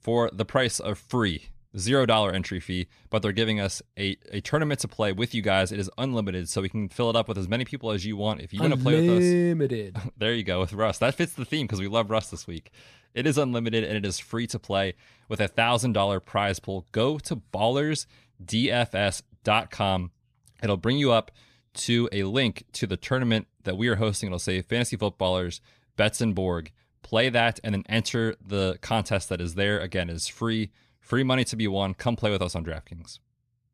for the price of free, zero dollar entry fee, but they're giving us a, a tournament to play with you guys. It is unlimited, so we can fill it up with as many people as you want. If you want to play with us, there you go with Russ. That fits the theme because we love Russ this week. It is unlimited and it is free to play with a thousand dollar prize pool. Go to ballersdfs.com. It'll bring you up to a link to the tournament that we are hosting. It'll say Fantasy Footballers Bets and Borg. Play that and then enter the contest that is there. Again, is free. Free money to be won. Come play with us on DraftKings.